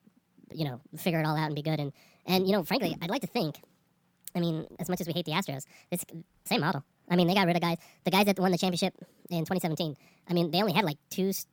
you know figure it all out and be good and and you know, frankly, I'd like to think. I mean, as much as we hate the Astros, this same model. I mean, they got rid of guys, the guys that won the championship. In 2017, I mean, they only had like two